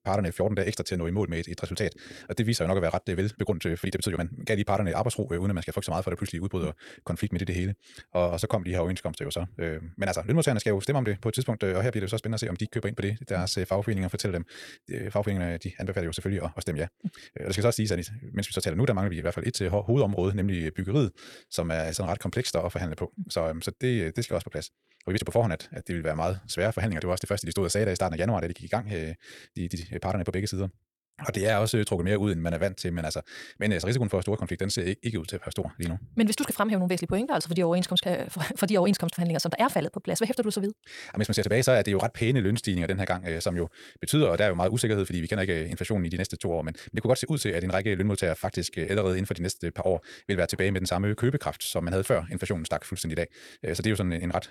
parterne 14 dage ekstra til at nå i mål med et, et resultat. Og det viser jo nok at være ret øh, velbegrundet, øh, fordi det betyder jo, at man gav lige parterne arbejdsro, øh, uden at man skal frygte så meget, for at der pludselig udbryder konflikt med det, det hele. Og, og så kom de her overenskomster jo så. Øh. Men altså, lønmodtagerne skal jo stemme om det på et tidspunkt, og her bliver det jo så spændende at se, om de køber ind på det, deres fagforeninger fortæller dem. Fagforeningerne de anbefaler jo selvfølgelig at, at stemme ja. Mm. Og det skal så også siges, at mens vi så taler nu, der mangler vi i hvert fald et hovedområde, nemlig byggeriet, som er sådan ret komplekst at forhandle på. Mm. Så, så det, det skal også på plads. Og vi vidste jo på forhånd, at, at det ville være meget svære forhandlinger. Det var også det første, de stod og sagde der i starten af januar, da de gik i gang, de, de parterne på begge sider. Og det er også trukket mere ud, end man er vant til, men altså, men altså risikoen for store konflikter, den ser ikke ud til at være stor lige nu. Men hvis du skal fremhæve nogle væsentlige pointer, altså for de, overenskomst, for, for de overenskomstforhandlinger, som der er faldet på plads, hvad hæfter du så ved? Jamen, hvis man ser tilbage, så er det jo ret pæne lønstigninger den her gang, som jo betyder, og der er jo meget usikkerhed, fordi vi kender ikke inflationen i de næste to år, men det kunne godt se ud til, at en række lønmodtagere faktisk allerede inden for de næste par år, vil være tilbage med den samme købekraft, som man havde før inflationen stak fuldstændig i dag. Så det er jo sådan en ret